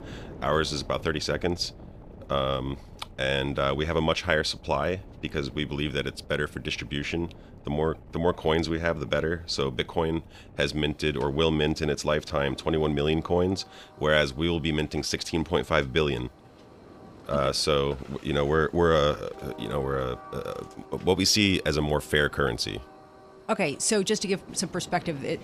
Ours is about 30 seconds. Um, and uh, we have a much higher supply because we believe that it's better for distribution. The more, the more coins we have, the better. So Bitcoin has minted or will mint in its lifetime 21 million coins, whereas we will be minting 16.5 billion. Uh, so, you know, we're, we're, a, you know, we're a, a, what we see as a more fair currency. OK, so just to give some perspective, it,